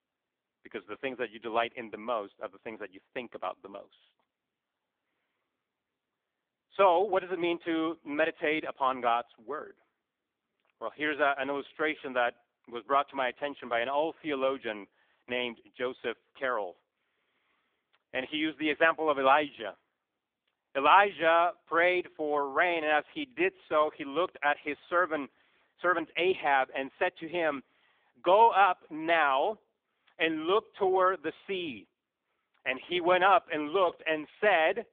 because the things that you delight in the most are the things that you think about the most so, what does it mean to meditate upon God's word? Well, here's a, an illustration that was brought to my attention by an old theologian named Joseph Carroll. And he used the example of Elijah. Elijah prayed for rain, and as he did so, he looked at his servant, servant Ahab and said to him, Go up now and look toward the sea. And he went up and looked and said,